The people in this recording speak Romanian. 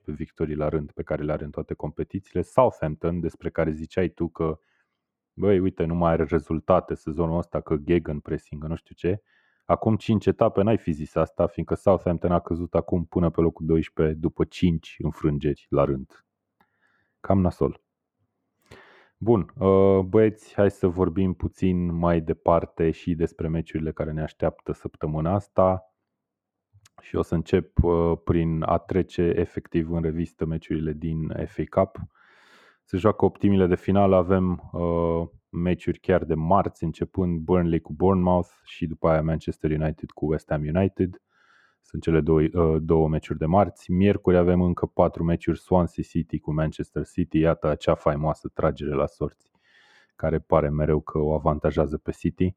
victorii la rând pe care le are în toate competițiile, Southampton, despre care ziceai tu că băi, uite, nu mai are rezultate sezonul ăsta că în pressing, nu știu ce, acum 5 etape n-ai fi zis asta, fiindcă Southampton a căzut acum până pe locul 12 după 5 înfrângeri la rând. Cam nasol. Bun, băieți, hai să vorbim puțin mai departe și despre meciurile care ne așteaptă săptămâna asta Și o să încep prin a trece efectiv în revistă meciurile din FA Cup Se joacă optimile de final, avem meciuri chiar de marți, începând Burnley cu Bournemouth și după aia Manchester United cu West Ham United sunt cele două, două meciuri de marți, miercuri avem încă patru meciuri Swansea City cu Manchester City, iată acea faimoasă tragere la sorți care pare mereu că o avantajează pe City,